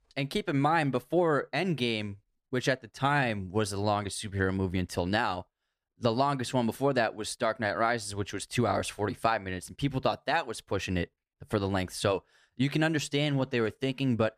And keep in mind before Endgame, which at the time was the longest superhero movie until now. The longest one before that was *Dark Knight Rises*, which was two hours forty-five minutes, and people thought that was pushing it for the length. So you can understand what they were thinking, but